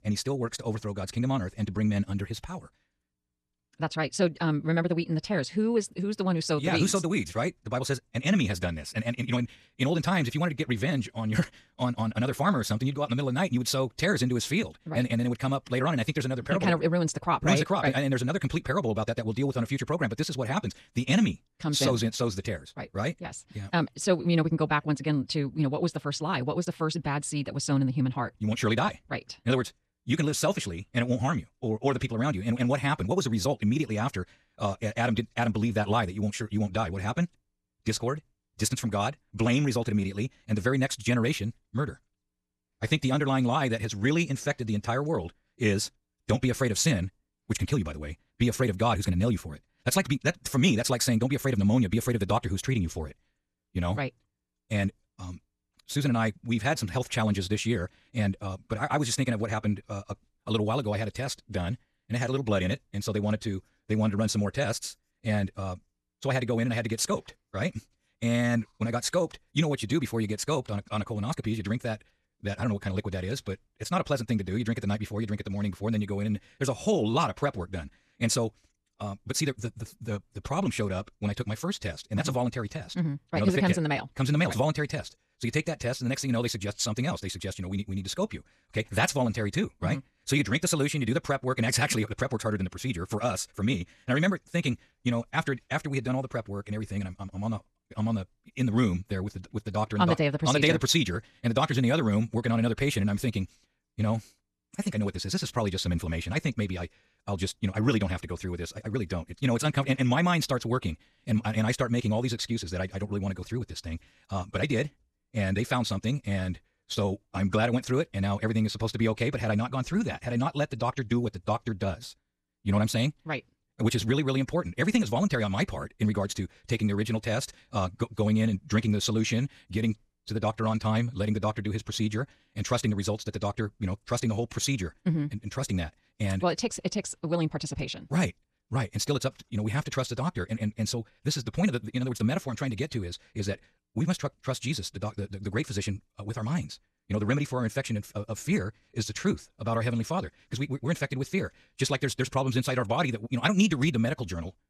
and he still works to overthrow God's kingdom on earth and to bring men under his power. That's right. So um, remember the wheat and the tares. Who is who's the one who sowed yeah, the weeds? Yeah, who sowed the weeds, right? The Bible says an enemy has done this. And and in you know in in olden times if you wanted to get revenge on your on, on another farmer or something, you'd go out in the middle of the night and you would sow tares into his field. Right. And, and then it would come up later on. And I think there's another parable. And it kind of it ruins the crop, right? It ruins the crop. Right. And, and there's another complete parable about that that we'll deal with on a future program. But this is what happens. The enemy... Comes in. sows it sows the tares right right yes yeah um, so you know we can go back once again to you know what was the first lie what was the first bad seed that was sown in the human heart? You won't surely die right. In other words, you can live selfishly and it won't harm you or or the people around you and and what happened what was the result immediately after uh, Adam did Adam believe that lie that you won't sure you won't die what happened? Discord? distance from god blame resulted immediately and the very next generation murder i think the underlying lie that has really infected the entire world is don't be afraid of sin which can kill you by the way be afraid of god who's going to nail you for it that's like be that for me that's like saying don't be afraid of pneumonia be afraid of the doctor who's treating you for it you know right and um Susan and I we've had some health challenges this year and uh, but I, I was just thinking of what happened uh, a, a little while ago I had a test done and it had a little blood in it and so they wanted to they wanted to run some more tests and uh, so I had to go in and I had to get scoped, right? And when I got scoped, you know what you do before you get scoped on a on a colonoscopy is you drink that, that I don't know what kind of liquid that is, but it's not a pleasant thing to do. You drink it the night before, you drink it the morning before, and then you go in and there's a whole lot of prep work done, and so. Um, but see, the the, the the the problem showed up when I took my first test, and that's mm-hmm. a voluntary test. Mm-hmm. Right, because you know, it comes kit. in the mail. Comes in the mail. Right. It's a voluntary test, so you take that test, and the next thing you know, they suggest something else. They suggest you know we need, we need to scope you. Okay, that's voluntary too, right? Mm-hmm. So you drink the solution, you do the prep work, and that's actually the prep work's harder than the procedure for us, for me. And I remember thinking, you know, after after we had done all the prep work and everything, and I'm I'm, I'm on the I'm on the in the room there with the with the doctor and on the on doc- the day of the procedure on the day of the procedure, and the doctor's in the other room working on another patient, and I'm thinking, you know i think i know what this is this is probably just some inflammation i think maybe i i'll just you know i really don't have to go through with this i, I really don't it you know it's uncomfortable and and my mind starts working and and i start making all these excuses that i, I don't really want to go through with this thing uh, but i did and they found something and so I'm glad I went through it and now everything is supposed to be okay. But had I not gone through that, had I not let the doctor do what the doctor does, you know what I'm saying? Right. Which is really, really important. Everything is voluntary on my part in regards to taking the original test, uh, go- going in and drinking the solution, getting to the doctor on time, letting the doctor do his procedure. And trusting the results that the doctor, you know, trusting the whole procedure mm-hmm. and, and trusting that. And well, it takes it takes a willing participation. Right, right. And still, it's up, to, you know, we have to trust the doctor. And and, and so, this is the point of the, the, in other words, the metaphor I'm trying to get to is, is that we must tr- trust Jesus, the, doc, the, the, the great physician, uh, with our minds. You know, the remedy for our infection in f- of fear is the truth about our heavenly Father because we, we're, we're infected with fear just like there's there's problems inside our body that you know I don't need to read the medical journal